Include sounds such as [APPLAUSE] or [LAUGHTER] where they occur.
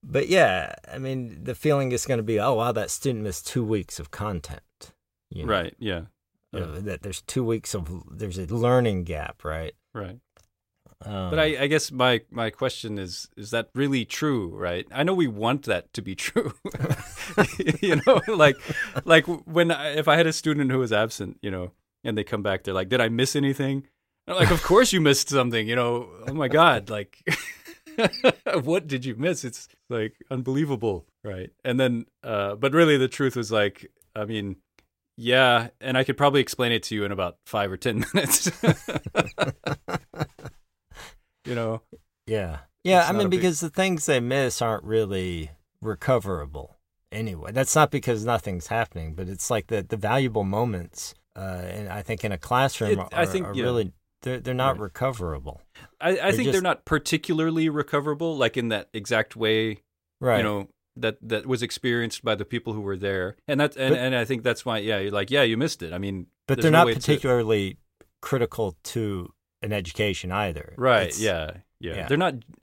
but yeah, I mean the feeling is gonna be, oh wow, that student missed two weeks of content. You know? Right. Yeah. Okay. You know, that there's two weeks of there's a learning gap, right? right um, but I, I guess my my question is is that really true right i know we want that to be true [LAUGHS] you know like like when I, if i had a student who was absent you know and they come back they're like did i miss anything and I'm like of course you missed something you know oh my god like [LAUGHS] what did you miss it's like unbelievable right and then uh but really the truth is like i mean yeah, and I could probably explain it to you in about five or ten minutes. [LAUGHS] [LAUGHS] you know, yeah, yeah. It's I mean, because big... the things they miss aren't really recoverable anyway. That's not because nothing's happening, but it's like the the valuable moments. Uh, and I think in a classroom, it, are, I think are, are yeah. really they're they're not right. recoverable. I, I they're think just, they're not particularly recoverable, like in that exact way. Right. You know. That, that was experienced by the people who were there, and that, and, but, and I think that's why, yeah, you're like yeah, you missed it. I mean, but they're no not particularly to critical to an education either, right? Yeah, yeah, yeah, they're not.